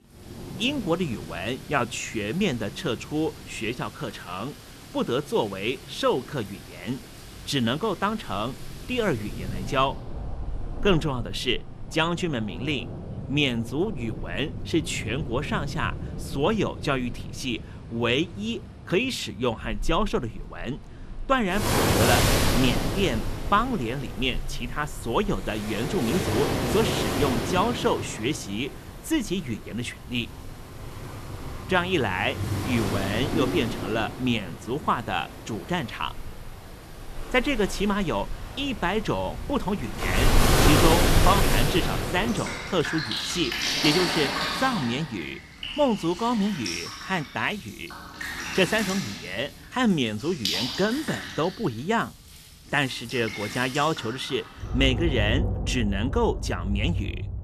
。英国的语文要全面的撤出学校课程，不得作为授课语言，只能够当成第二语言来教。更重要的是，将军们明令，缅族语文是全国上下所有教育体系唯一可以使用和教授的语文，断然否决了缅甸邦联里面其他所有的原住民族所使用、教授、学习自己语言的权利。这样一来，语文又变成了缅族化的主战场。在这个起码有一百种不同语言，其中包含至少三种特殊语系，也就是藏缅语、孟族高缅语和傣语。这三种语言和缅族语言根本都不一样。但是这个国家要求的是，每个人只能够讲缅语。